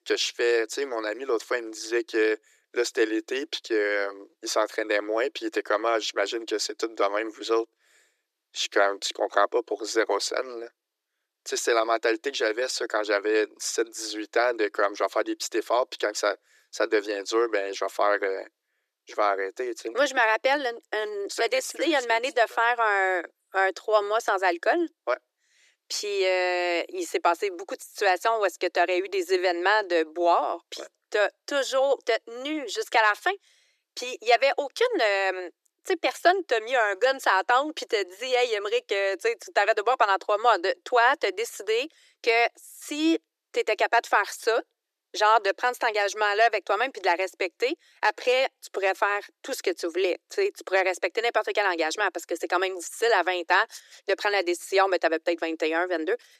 que je fais. T'sais, mon ami l'autre fois, il me disait que là, c'était l'été puis qu'il euh, s'entraînait moins puis il était comme, euh, j'imagine que c'est tout de même vous autres. Je suis comme, tu comprends pas pour zéro scène, là. T'sais, c'est la mentalité que j'avais, ça, quand j'avais 17-18 ans, de comme, je vais faire des petits efforts puis quand ça, ça devient dur, ben je vais faire, euh, je vais arrêter, t'sais. Moi, je me rappelle, j'ai décidé il y a une, une année de possible. faire un, un trois mois sans alcool. Ouais puis euh, il s'est passé beaucoup de situations où est-ce que aurais eu des événements de boire, puis ouais. t'as toujours, t'as tenu jusqu'à la fin, puis il y avait aucune... Euh, tu sais, personne t'a mis un gun sur la tente puis t'a dit, hey, il aimerait que tu t'arrêtes de boire pendant trois mois. De, toi, t'as décidé que si t'étais capable de faire ça, Genre, de prendre cet engagement-là avec toi-même puis de la respecter. Après, tu pourrais faire tout ce que tu voulais. Tu, sais, tu pourrais respecter n'importe quel engagement parce que c'est quand même difficile à 20 ans de prendre la décision, mais ben, tu avais peut-être 21, 22.